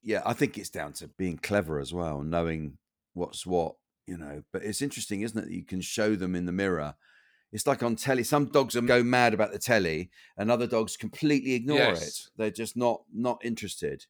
yeah. I think it's down to being clever as well, knowing what's what. You know, but it's interesting, isn't it? That you can show them in the mirror. It's like on telly. Some dogs go mad about the telly, and other dogs completely ignore yes. it. They're just not not interested.